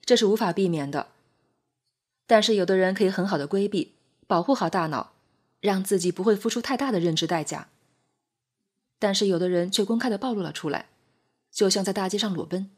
这是无法避免的。但是，有的人可以很好的规避，保护好大脑，让自己不会付出太大的认知代价。但是，有的人却公开的暴露了出来，就像在大街上裸奔